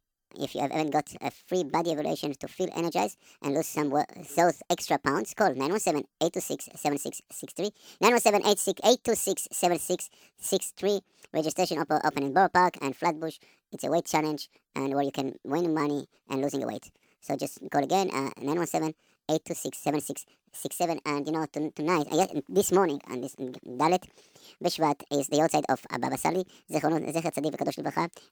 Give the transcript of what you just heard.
If you have even got a free body evaluation to feel energized and lose some work, those extra pounds, call 917 826 7663. 917 826 7663. Registration open in Borough Park and Flatbush. It's a weight challenge and where you can win money and losing weight. So just call again, uh, 917-826-7667. And, you know, to, tonight, uh, yeah, this morning, and this Dalit, Beshvat is the outside of Ababa Sali, And